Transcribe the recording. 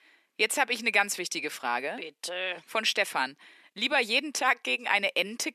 Jetzt habe ich eine ganz wichtige Frage. Bitte. Von Stefan. Lieber jeden Tag gegen eine Ente